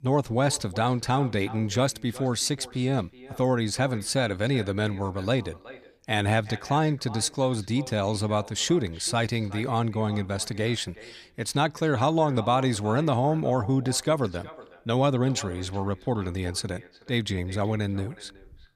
northwest of downtown dayton just before 6 p.m authorities haven't said if any of the men were related and have declined to disclose details about the shooting, citing the ongoing investigation. It's not clear how long the bodies were in the home or who discovered them. No other injuries were reported in the incident. Dave James, I went in news.